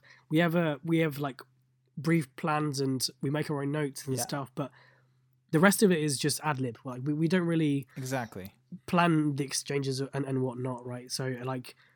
we have a we have like brief plans and we make our own notes and yeah. stuff but the rest of it is just ad lib. Like we, we don't really exactly plan the exchanges and, and whatnot, right? So like